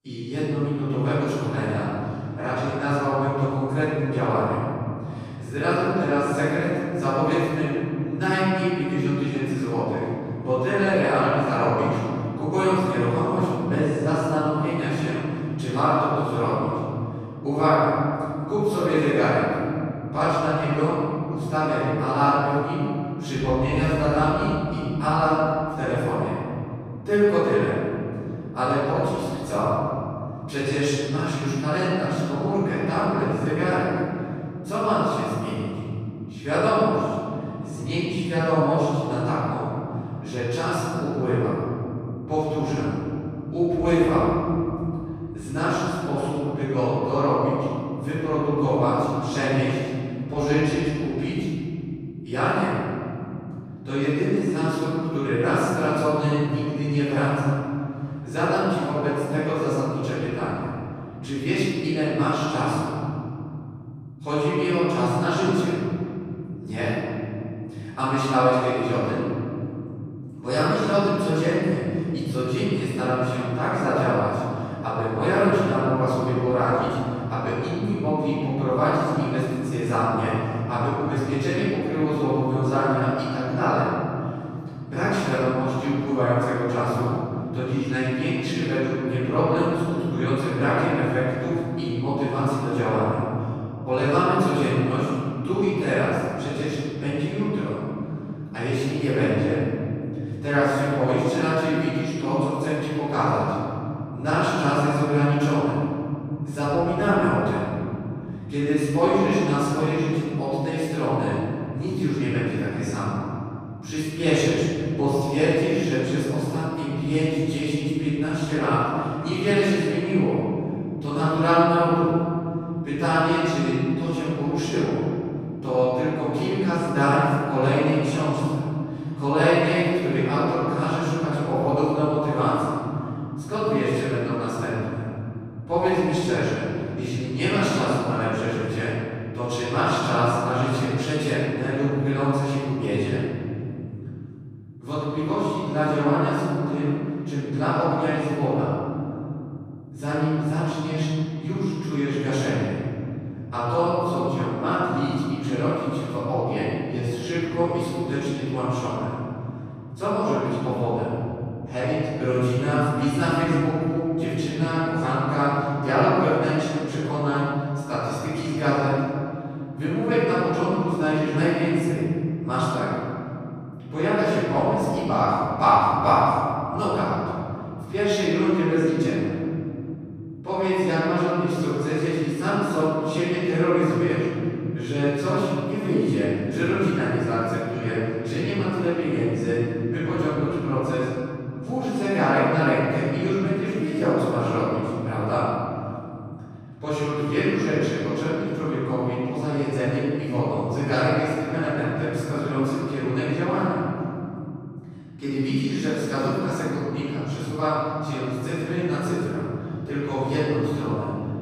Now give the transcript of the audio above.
i jednominutowego szkolenia, raczej nazwałbym to konkretnym działaniem. Zdradzę teraz sekret, zapowiedzmy najmniej 50 tysięcy złotych. Bo tyle realnie zarobisz, kupując nieruchomość bez zastanowienia się, czy warto to zrobić. Uwaga, kup sobie zegarek, patrz na niego, ustawiaj alarmy w nim, przypomnienia z datami i alarm w telefonie. Tylko tyle. Ale pocisk, co? Przecież masz już kalendarz, komórkę, tablet i zegarek. Co ma się zmienić? Świadomość. Zmień świadomość na taką. Że czas upływa. Powtórzę, upływa. Znasz sposób, by go dorobić, wyprodukować, przenieść, pożyczyć, kupić? Ja nie. To jedyny zasób, który raz stracony, nigdy nie wraca. Zadam ci wobec tego zasadnicze pytanie: czy wiesz, ile masz czasu? Chodzi mi o czas na życie. Nie? A myślałeś kiedyś o tym? Bo ja myślę o tym codziennie i codziennie staram się tak zadziałać, aby moja rodzina mogła sobie poradzić, aby inni mogli poprowadzić inwestycje za mnie, aby ubezpieczenie pokryło zobowiązania i tak Brak świadomości upływającego czasu to dziś największy według mnie problem skutkujący brakiem efektów i motywacji do działania. Olewamy codzienność tu i teraz, przecież będzie jutro. A jeśli nie będzie... Teraz się boisz, czy raczej widzisz to, co chcę ci pokazać? Nasz czas jest ograniczony. Zapominamy o tym. Kiedy spojrzysz na swoje życie od tej strony, nic już nie będzie takie samo. Przyspieszysz, bo stwierdzisz, że przez ostatnie 5, 10, 15 lat niewiele się zmieniło. To naturalny odruch. Pytanie, czy to cię poruszyło? To tylko kilka zdań w kolejnej książce. Kolejnej, w której autor każe szukać powodów do motywacji. Skąd wiesz, czy będą następne? Powiedz mi szczerze: Jeśli nie masz czasu na lepsze życie, to czy masz czas na życie przeciętne lub chylące się ku biedzie? Wątpliwości dla działania są tym, czym dla ognia jest woda. Zanim zaczniesz, już czujesz gaszenie a to, co cię ma tlić i przerodzić w ogień, jest szybko i skutecznie tłamszone. Co może być powodem? Hejt, rodzina, wpis na Facebooku, dziewczyna, kochanka, dialog wewnętrznych przekonań, statystyki z gazet? Wymówek na początku znajdziesz najwięcej. Masz tak? Pojawia się pomysł i bach, bach, bach. Knockout. W pierwszej rundzie bez liczenia. Powiedz, jak masz odnieść sukces, jeśli sam sobie, siebie terroryzujesz, że coś nie wyjdzie, że rodzina nie zaakceptuje, że nie ma tyle pieniędzy, by pociągnąć proces, włóż zegarek na rękę i już będziesz wiedział, co masz robić, prawda? Pośród wielu rzeczy potrzebnych człowiekowi, poza jedzeniem i wodą, zegarek jest tym elementem wskazującym kierunek działania. Kiedy widzisz, że wskazówka sekundnika przesuwa się z cyfry na cyfrę tylko w jedną stronę,